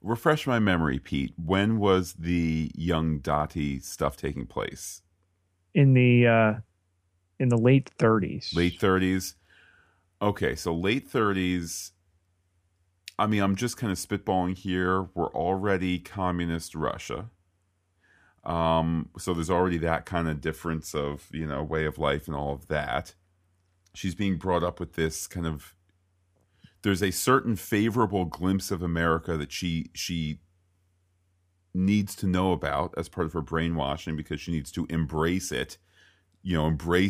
Refresh my memory, Pete, when was the Young Dottie stuff taking place? In the uh in the late 30s late 30s okay so late 30s i mean i'm just kind of spitballing here we're already communist russia um, so there's already that kind of difference of you know way of life and all of that she's being brought up with this kind of there's a certain favorable glimpse of america that she she needs to know about as part of her brainwashing because she needs to embrace it you know,